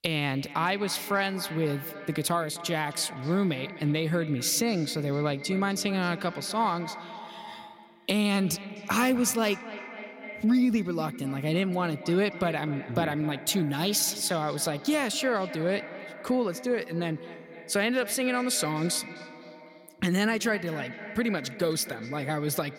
and I was friends with the guitarist Jack's roommate and they heard me sing. So, they were like, Do you mind singing on a couple songs? And I was like, Really reluctant. Like, I didn't want to do it, but I'm, mm-hmm. but I'm like too nice. So, I was like, Yeah, sure, I'll do it. Cool, let's do it. And then, so I ended up singing on the songs and then I tried to like, pretty much ghost them. Like I was like